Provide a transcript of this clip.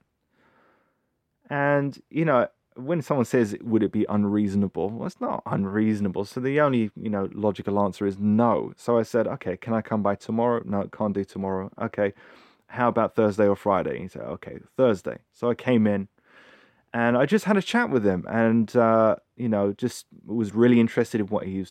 And, you know, when someone says, "Would it be unreasonable?" Well, it's not unreasonable. So the only, you know, logical answer is no. So I said, "Okay, can I come by tomorrow?" No, it can't do tomorrow. Okay, how about Thursday or Friday? And he said, "Okay, Thursday." So I came in, and I just had a chat with him, and uh, you know, just was really interested in what he was